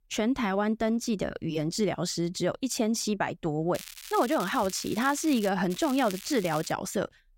全台湾登记的语言治疗师只有一千七百多位。那我就很好奇，他是一个很重要的治疗角色